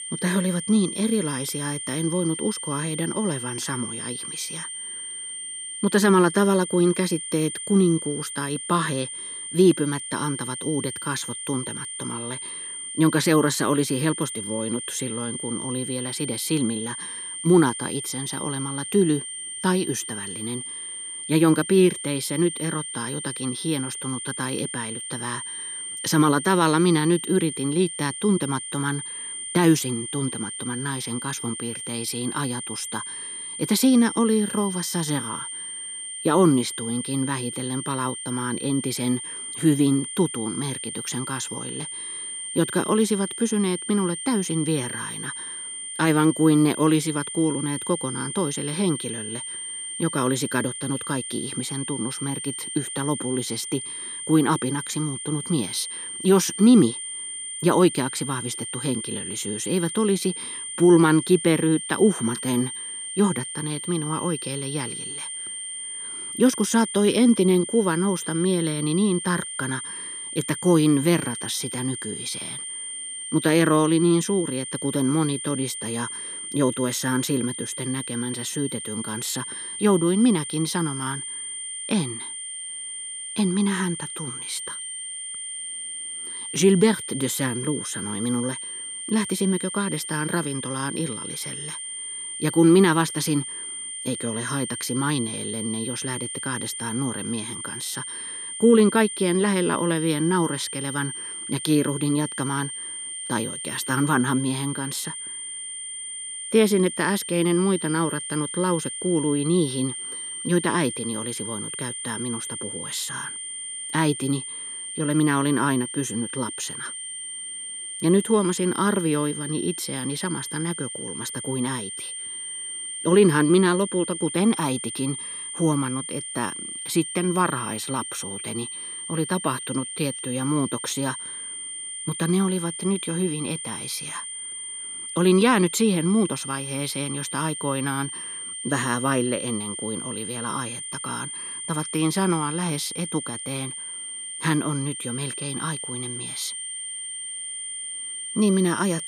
Mutta he olivat niin erilaisia, että en voinut uskoa heidän olevan samoja ihmisiä. Mutta samalla tavalla kuin käsitteet kuninkuus tai pahe viipymättä antavat uudet kasvot tuntemattomalle, jonka seurassa olisi helposti voinut silloin, kun oli vielä side silmillä munata itsensä olemalla tyly tai ystävällinen, ja jonka piirteissä nyt erottaa jotakin hienostunutta tai epäilyttävää. Samalla tavalla minä nyt yritin liittää tuntemattoman, täysin tuntemattoman naisen kasvonpiirteisiin ajatusta, että siinä oli rouva seraa. Ja onnistuinkin vähitellen palauttamaan entisen hyvin tutun merkityksen kasvoille, jotka olisivat pysyneet minulle täysin vieraina, aivan kuin ne olisivat kuuluneet kokonaan toiselle henkilölle, joka olisi kadottanut kaikki ihmisen tunnusmerkit yhtä lopullisesti kuin apinaksi muuttunut mies, jos nimi ja oikeaksi vahvistettu henkilöllisyys eivät olisi pulman kiperyyttä uhmaten johdattaneet minua oikeelle jäljille. Joskus saattoi entinen kuva nousta mieleeni niin tarkkana, että koin verrata sitä nykyiseen. Mutta ero oli niin suuri, että kuten moni todistaja, joutuessaan silmetysten näkemänsä syytetyn kanssa, jouduin minäkin sanomaan, en. En minä häntä tunnista. Gilbert de Saint-Louis sanoi minulle, lähtisimmekö kahdestaan ravintolaan illalliselle. Ja kun minä vastasin, Eikö ole haitaksi maineellenne, jos lähdette kahdestaan nuoren miehen kanssa? Kuulin kaikkien lähellä olevien naureskelevan ja kiiruhdin jatkamaan, tai oikeastaan vanhan miehen kanssa. Tiesin, että äskeinen muita naurattanut lause kuului niihin, joita äitini olisi voinut käyttää minusta puhuessaan. Äitini, jolle minä olin aina pysynyt lapsena. Ja nyt huomasin arvioivani itseäni samasta näkökulmasta kuin äiti. Olinhan minä lopulta, kuten äitikin, huomannut, että sitten varhaislapsuuteni oli tapahtunut tiettyjä muutoksia, mutta ne olivat nyt jo hyvin etäisiä. Olin jäänyt siihen muutosvaiheeseen, josta aikoinaan vähän vaille ennen kuin oli vielä aihettakaan. Tavattiin sanoa lähes etukäteen, hän on nyt jo melkein aikuinen mies. Niin minä